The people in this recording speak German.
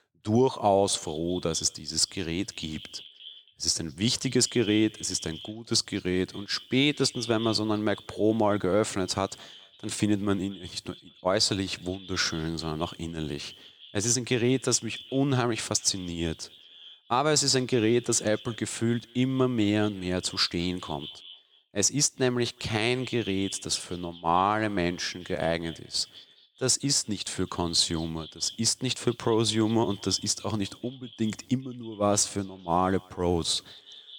durchaus froh, dass es dieses Gerät gibt. Es ist ein wichtiges Gerät, es ist ein gutes Gerät und spätestens, wenn man so einen Mac pro Mal geöffnet hat, dann findet man ihn nicht nur äußerlich wunderschön, sondern auch innerlich. Es ist ein Gerät, das mich unheimlich fasziniert, aber es ist ein Gerät, das Apple gefühlt immer mehr und mehr zu stehen kommt. Es ist nämlich kein Gerät, das für normale Menschen geeignet ist. Das ist nicht für Consumer, das ist nicht für Prosumer und das ist auch nicht unbedingt immer nur was für normale Pros.